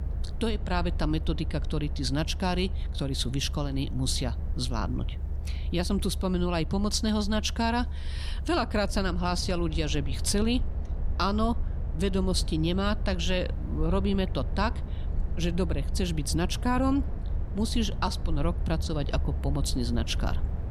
To je práve tá metodika, ktorý tí značkári, ktorí sú vyškolení, musia zvládnuť. Ja som tu spomenula aj pomocného značkára. Veľakrát sa nám hlásia ľudia, že by chceli. Áno, vedomosti nemá, takže robíme to tak, že dobre, chceš byť značkárom, musíš aspoň rok pracovať ako pomocný značkár.